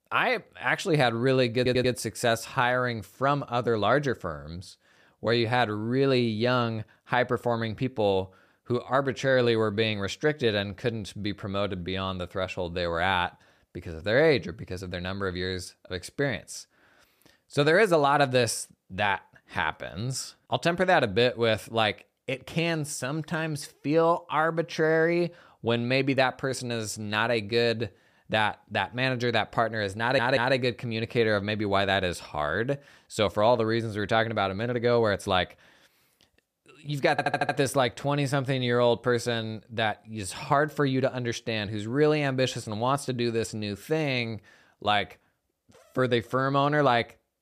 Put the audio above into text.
i actually had really good success hiring from other larger firms where you had really young, high performing people who arbitrarily were being restricted and couldn't be promoted beyond the threshold they were at because of their age or because of their number of years of experience. So there is a lot of this that happens. I'll temper that a bit with like, it can sometimes feel arbitrary when maybe that person is not a good that that manager that partner is not a good communicator of maybe why that is hard so for all the reasons we were talking about a minute ago where it's like you've got this like 20 something year old person that is hard for you to understand who's really ambitious and wants to do this new thing like for the firm owner like